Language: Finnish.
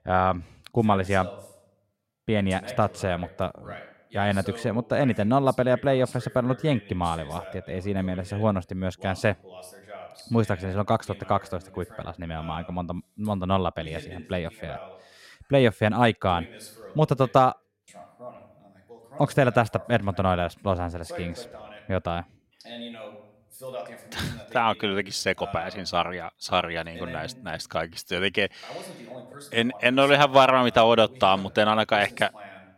kummallisia pieniä statseja mutta, ja ennätyksiä, mutta eniten nollapelejä playoffissa pelannut Jenkkimaalivahti, että ei siinä mielessä huonosti myöskään se, muistaakseni silloin 2012 Quick pelasi nimenomaan aika monta, monta nollapeliä siihen playoffien, aikaan, mutta tota, onko teillä tästä Edmonton Oilers, Los Angeles Kings jotain? Tämä on kyllä jotenkin sekopäisin sarja, sarja niin näistä, näistä kaikista. Jotenkin... En, en, ole ihan varma mitä odottaa, mutta en ainakaan ehkä,